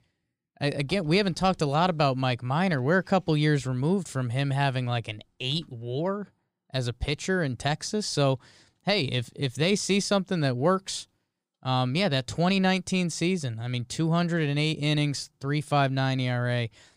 again we haven't talked a lot about Mike Minor we're a couple years removed from him having like an eight war as a pitcher in Texas so hey if if they see something that works um yeah that 2019 season i mean 208 innings 3.59 ERA